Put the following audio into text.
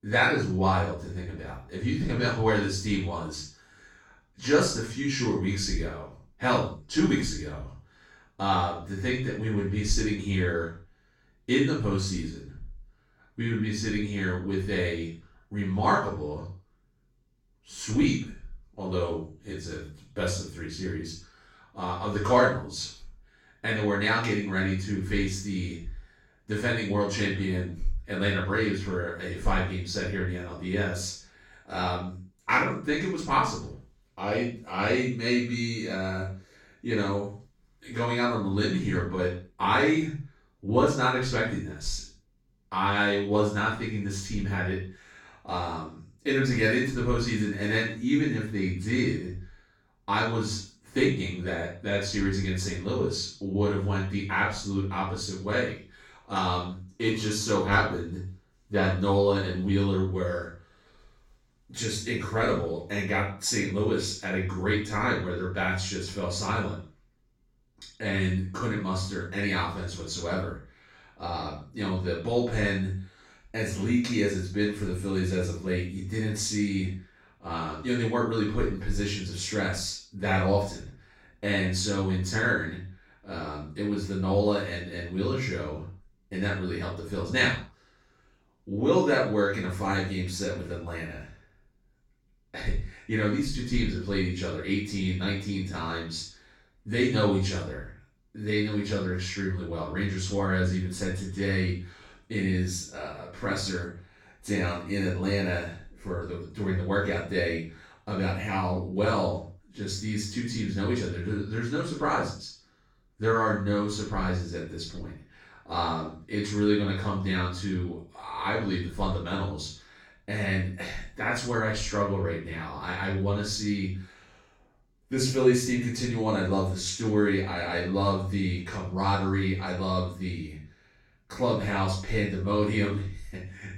That is wild to think about. If you think about where this team was just a few short weeks ago, hell, two weeks ago, uh, to think that we would be sitting here in the postseason, we would be sitting here with a remarkable sweep. Although it's a best of three series uh, of the Cardinals, and then we're now getting ready to face the defending world champion Atlanta Braves for a five-game set here in the NLDS. Um, I don't think it was possible. I I may be uh, you know going out on the limb here, but I was not expecting this. I was not thinking this team had it. Um, in them to get into the postseason and then even if they did i was thinking that that series against st louis would have went the absolute opposite way um, it just so happened that nola and wheeler were just incredible and got st louis at a great time where their bats just fell silent and couldn't muster any offense whatsoever uh, you know the bullpen as leaky as it's been for the Phillies as of late, you didn't see, uh, you know, they weren't really put in positions of stress that often. And so, in turn, um, it was the Nola and and Wheeler show, and that really helped the Phillies. Now, will that work in a five game set with Atlanta? you know, these two teams have played each other 18, 19 times. They know each other. They know each other extremely well. Ranger Suarez even said today, in his uh, presser down in Atlanta for the, during the workout day, about how well just these two teams know each other. There, there's no surprises. There are no surprises at this point. Um, it's really going to come down to, I believe, the fundamentals, and that's where I struggle right now. I, I want to see this Phillies team continue on. I love the story. I, I love the camaraderie. I love the clubhouse pandemonium